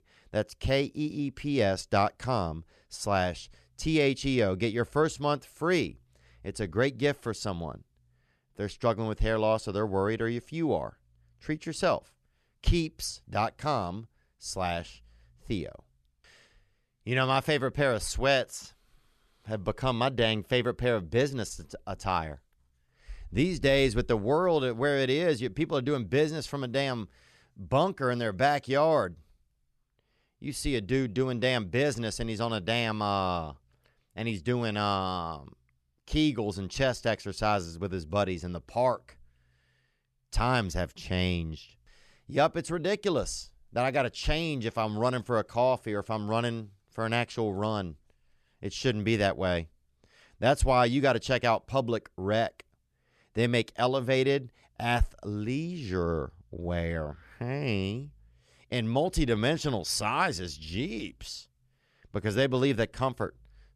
That's K-E-E-P-S.com/Theo. Get your first month free. It's a great gift for someone if they're struggling with hair loss, or they're worried, or if you are, treat yourself. Keeps.com/Theo. Theo, you know my favorite pair of sweats have become my dang favorite pair of business attire these days. With the world where it is, people are doing business from a damn bunker in their backyard. You see a dude doing damn business, and he's on a damn, uh and he's doing uh, kegels and chest exercises with his buddies in the park. Times have changed. Yup, it's ridiculous. That I got to change if I'm running for a coffee or if I'm running for an actual run. It shouldn't be that way. That's why you got to check out Public Rec. They make elevated athleisure wear, hey, in multi dimensional sizes jeeps because they believe that comfort